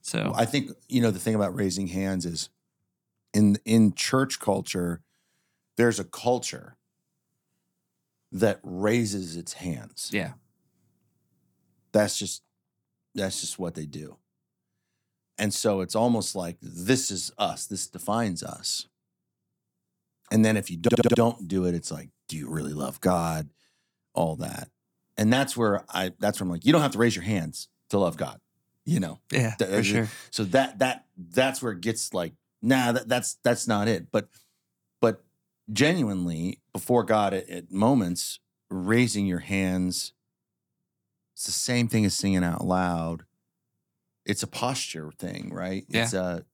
So I think you know the thing about raising hands is in in church culture there's a culture that raises its hands. Yeah. That's just that's just what they do. And so it's almost like this is us. This defines us. And then if you don't do it it's like do you really love God? All that. And that's where I that's where I'm like you don't have to raise your hands to love God. You know yeah the, for the, sure so that that that's where it gets like nah that, that's that's not it but but genuinely before God at, at moments raising your hands it's the same thing as singing out loud it's a posture thing right yeah uh